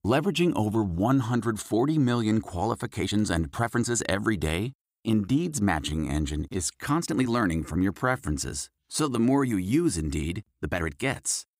Leveraging over 140 million qualifications and preferences every day. Indeed's matching engine is constantly learning from your preferences, so the more you use Indeed, the better it gets.